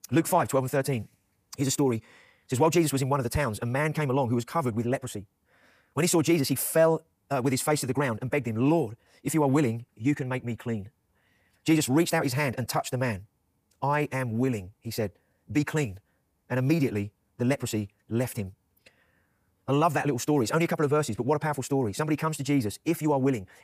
Luke 5, 12 and 13. Here's a story. It says, while Jesus was in one of the towns, a man came along who was covered with leprosy. When he saw Jesus, he fell uh, with his face to the ground and begged him, Lord, if you are willing... You can make me clean. Jesus reached out his hand and touched the man. I am willing, he said, be clean. And immediately the leprosy left him. I love that little story. It's only a couple of verses, but what a powerful story. Somebody comes to Jesus, if you are willing,